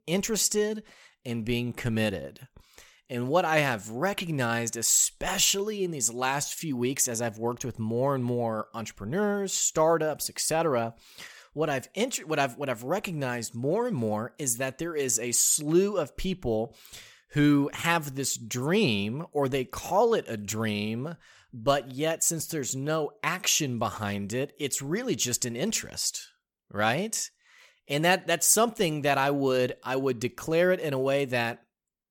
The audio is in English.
interested and being committed and what i have recognized especially in these last few weeks as i've worked with more and more entrepreneurs startups etc what i've inter- what i've what i've recognized more and more is that there is a slew of people who have this dream or they call it a dream but yet since there's no action behind it it's really just an interest right and that that's something that i would i would declare it in a way that